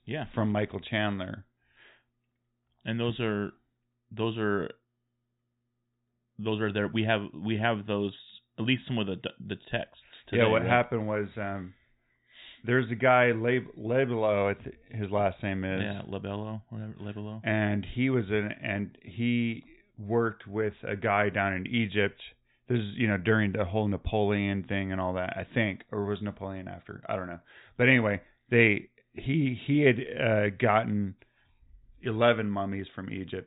Yeah. from Michael Chandler. And those are, those are those are there we have we have those at least some of the the texts yeah what that, happened was um there's a guy Lab- labelo his last name is yeah labelo, whatever, labelo and he was in and he worked with a guy down in egypt this is you know during the whole napoleon thing and all that i think or was napoleon after i don't know but anyway they he he had uh, gotten 11 mummies from